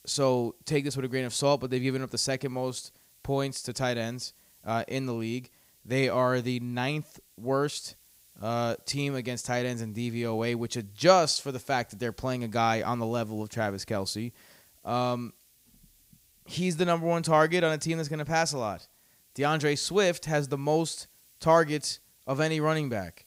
So take this with a grain of salt, but they've given up the second most Points to tight ends uh, in the league. They are the ninth worst uh, team against tight ends in DVOA, which adjusts for the fact that they're playing a guy on the level of Travis Kelsey. Um, he's the number one target on a team that's going to pass a lot. DeAndre Swift has the most targets of any running back,